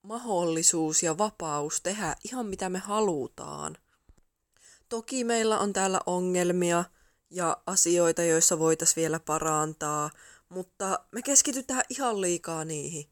mahdollisuus ja vapaus tehdä ihan mitä me halutaan. Toki meillä on täällä ongelmia ja asioita, joissa voitaisiin vielä parantaa, mutta me keskitytään ihan liikaa niihin